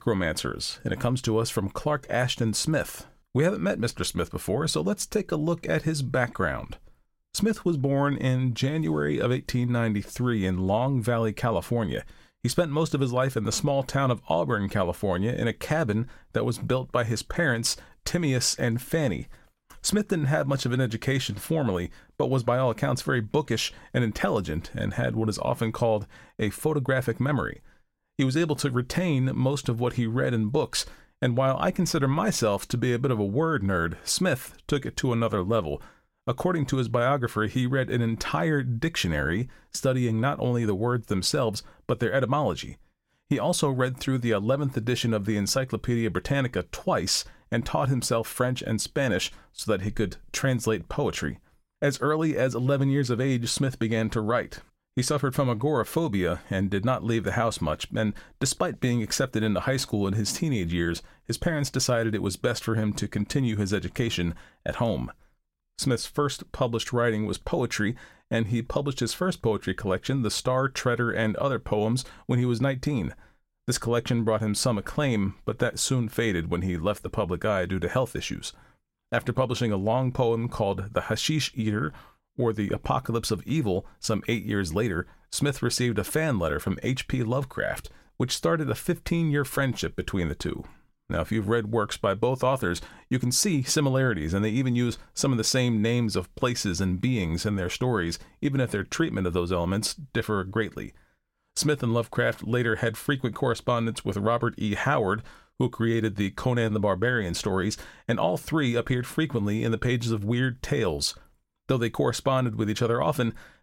and it comes to us from Clark Ashton Smith. We haven't met Mr. Smith before, so let's take a look at his background. Smith was born in January of 1893 in Long Valley, California. He spent most of his life in the small town of Auburn, California, in a cabin that was built by his parents, Timius and Fanny. Smith didn't have much of an education formally, but was by all accounts very bookish and intelligent and had what is often called a photographic memory he was able to retain most of what he read in books and while i consider myself to be a bit of a word nerd smith took it to another level according to his biographer he read an entire dictionary studying not only the words themselves but their etymology he also read through the 11th edition of the encyclopedia britannica twice and taught himself french and spanish so that he could translate poetry as early as 11 years of age, Smith began to write. He suffered from agoraphobia and did not leave the house much, and despite being accepted into high school in his teenage years, his parents decided it was best for him to continue his education at home. Smith's first published writing was poetry, and he published his first poetry collection, The Star, Treader, and Other Poems, when he was 19. This collection brought him some acclaim, but that soon faded when he left the public eye due to health issues. After publishing a long poem called The Hashish Eater or The Apocalypse of Evil some 8 years later, Smith received a fan letter from H.P. Lovecraft which started a 15-year friendship between the two. Now if you've read works by both authors, you can see similarities and they even use some of the same names of places and beings in their stories even if their treatment of those elements differ greatly. Smith and Lovecraft later had frequent correspondence with Robert E. Howard who created the Conan the Barbarian stories, and all three appeared frequently in the pages of Weird Tales. Though they corresponded with each other often,